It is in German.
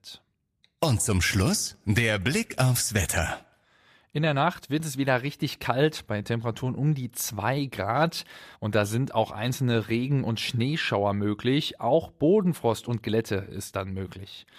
Und zum Schluss der Blick aufs Wetter. In der Nacht wird es wieder richtig kalt bei Temperaturen um die zwei Grad und da sind auch einzelne Regen- und Schneeschauer möglich. Auch Bodenfrost und Glätte ist dann möglich.